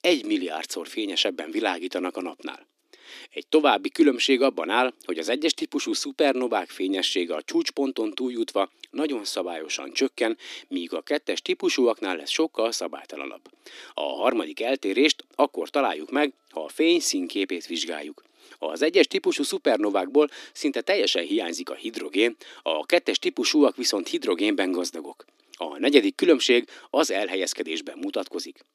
egy milliárdszor fényesebben világítanak a napnál. Egy további különbség abban áll, hogy az egyes típusú szupernovák fényessége a csúcsponton túljutva nagyon szabályosan csökken, míg a kettes típusúaknál lesz sokkal szabálytalanabb. A harmadik eltérést akkor találjuk meg, ha a fény színképét vizsgáljuk. Az egyes típusú szupernovákból szinte teljesen hiányzik a hidrogén, a kettes típusúak viszont hidrogénben gazdagok. A negyedik különbség az elhelyezkedésben mutatkozik.